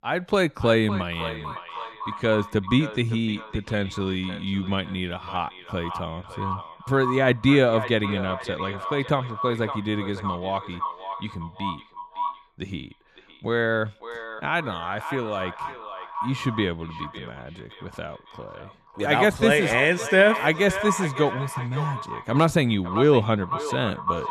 I'd play Clay in Miami because to beat the Heat, potentially, you might need a hot Clay Thompson for the idea of getting an upset. Like if Clay Thompson plays like you did against Milwaukee, you can beat the Heat. Where I don't know, I feel like. You should be able to beat the Magic without Clay. Without I guess Clay this is, and Steph, I guess this is go. wants well, the Magic? I'm not saying you will 100, percent but